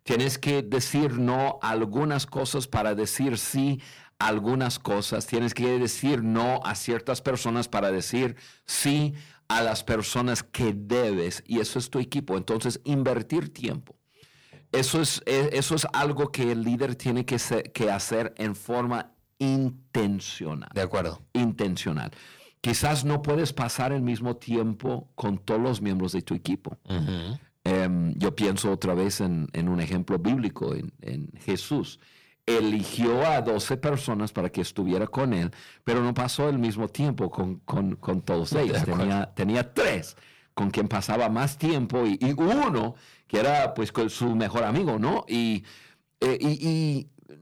Tienes que decir no a algunas cosas para decir sí a algunas cosas. Tienes que decir no a ciertas personas para decir sí a las personas que debes, y eso es tu equipo, entonces invertir tiempo. Eso es, es eso es algo que el líder tiene que, ser, que hacer en forma intencional. De acuerdo. Intencional. Quizás no puedes pasar el mismo tiempo con todos los miembros de tu equipo. Uh-huh. Um, yo pienso otra vez en, en un ejemplo bíblico, en, en Jesús eligió a 12 personas para que estuviera con él, pero no pasó el mismo tiempo con, con, con todos ellos. Tenía, tenía tres con quien pasaba más tiempo y, y uno que era pues con su mejor amigo, ¿no? Y, eh, y, y